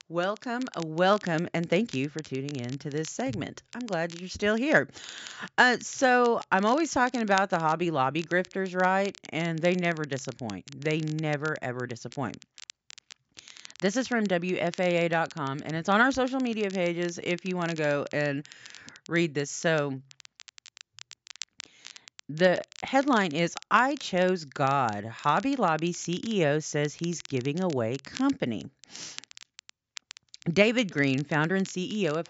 Welcome, welcome, and thank you for tuning in to this segment. I'm glad you're still here. Uh, so, I'm always talking about the Hobby Lobby grifters, right? And they never disappoint. They never, ever disappoint. This is from WFAA.com and it's on our social media pages if you want to go and read this. So, the headline is I chose God, Hobby Lobby CEO says he's giving away company. David Green, founder and CEO of